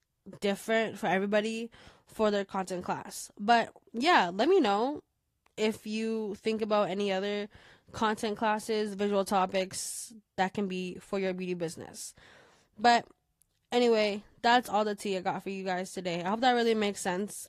different for everybody for their content class. But yeah, let me know if you think about any other content classes, visual topics that can be for your beauty business. But Anyway, that's all the tea I got for you guys today. I hope that really makes sense.